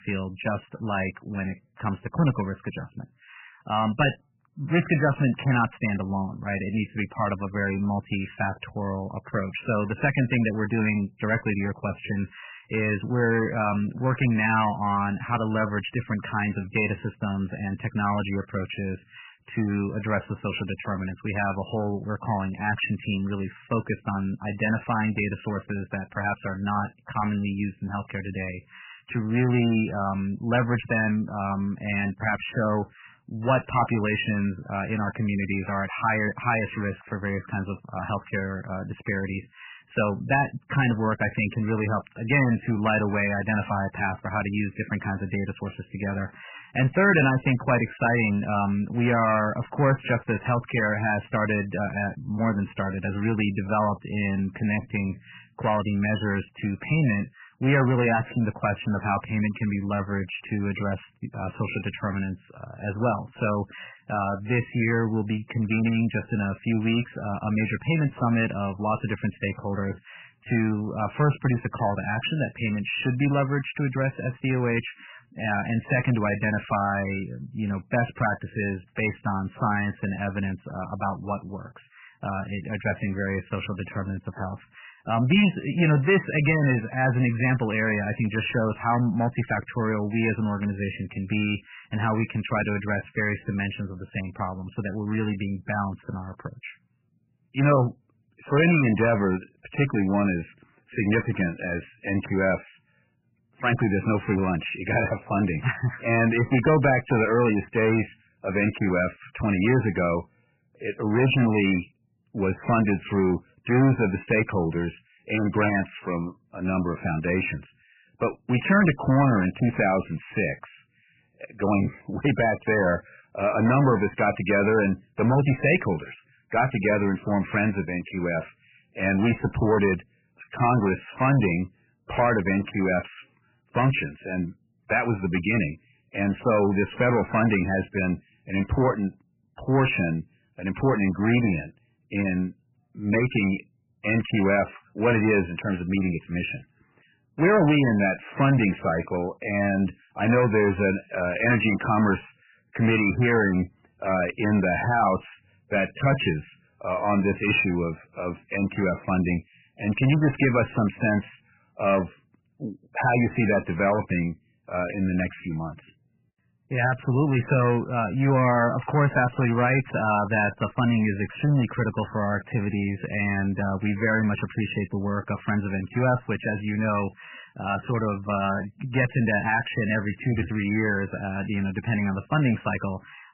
field, just like when it Comes to clinical risk adjustment, um, but- risk adjustment cannot stand alone right it needs to be part of a very multifactorial approach so the second thing that we're doing directly to your question is we're um, working now on how to leverage different kinds of data systems and technology approaches to address the social determinants we have a whole we're calling action team really focused on identifying data sources that perhaps are not commonly used in healthcare today to really um, leverage them um, and perhaps show what populations uh, in our communities are at higher highest risk for various kinds of uh, healthcare uh, disparities? So that kind of work, I think, can really help again to light a way, identify a path for how to use different kinds of data sources together. And third, and I think quite exciting, um, we are of course just as healthcare has started, uh, at more than started, has really developed in connecting quality measures to payment. We are really asking the question of how payment can be leveraged to address the, uh, social determinants uh, as well. So uh, this year we'll be convening just in a few weeks uh, a major payment summit of lots of different stakeholders to uh, first produce a call to action that payment should be leveraged to address SDOH, uh, and second to identify you know, best practices based on science and evidence uh, about what works uh, addressing various social determinants of health. Um, these you know this again is as an example example area i think just shows how multifactorial we as an organization can be and how we can try to address various dimensions of the same problem so that we're really being balanced in our approach you know for any endeavor particularly one as significant as nqf's frankly there's no free lunch you got to have funding and if we go back to the earliest days of nqf 20 years ago it originally was funded through dues of the stakeholders and grants from a number of foundations, but we turned a corner in 2006. Going way back there, uh, a number of us got together, and the multi stakeholders got together and formed Friends of NQF, and we supported the Congress funding part of NQF's f- functions, and that was the beginning. And so, this federal funding has been an important portion, an important ingredient in making. NQF, what it is in terms of meeting its mission. Where are we in that funding cycle? And I know there's an uh, Energy and Commerce Committee hearing uh, in the House that touches uh, on this issue of, of NQF funding. And can you just give us some sense of how you see that developing uh, in the next few months? Yeah, absolutely. So uh, you are, of course, absolutely right uh, that the funding is extremely critical for our activities, and uh, we very much appreciate the work of Friends of NQF, which, as you know, uh, sort of uh, gets into action every two to three years, uh, you know, depending on the funding cycle.